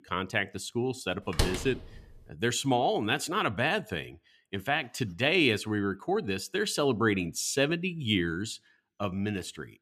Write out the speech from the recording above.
contact the school, set up a visit. They're small, and that's not a bad thing. In fact, today, as we record this, they're celebrating 70 years. Of ministry,